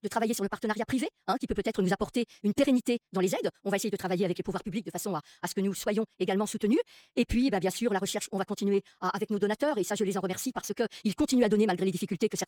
de travailler sur le partenariat privé. Hein, qui peut peut-être nous apporter une pérennité dans les aides. On va essayer de travailler avec les pouvoirs publics de façon à, à ce que nous soyons également soutenus. Et puis, ben bien sûr, la recherche, on va continuer à, avec nos donateurs et ça, je les en remercie parce que ils continuent à donner malgré les difficultés que